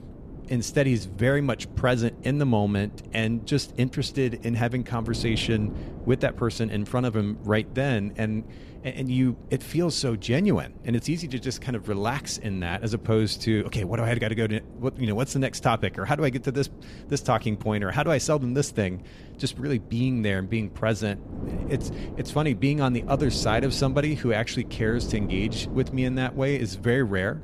instead he's very much present in the moment and just interested in having conversation with that person in front of him right then and and you it feels so genuine and it's easy to just kind of relax in that as opposed to okay what do i have got to go to what, you know what's the next topic or how do i get to this this talking point or how do i sell them this thing just really being there and being present it's it's funny being on the other side of somebody who actually cares to engage with me in that way is very rare